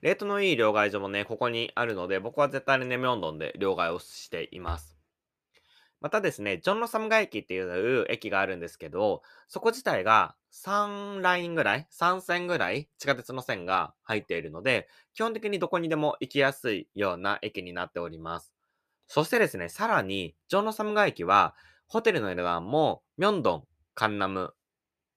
レートのいい両替所もねここにあるので僕は絶対にミョドンで両替をしていますまたですね、ジョンロサムガ駅っていう駅があるんですけど、そこ自体が3ラインぐらい、3線ぐらい地下鉄の線が入っているので、基本的にどこにでも行きやすいような駅になっております。そしてですね、さらにジョンロサムガ駅はホテルのエ値段もミョンドン、カンナム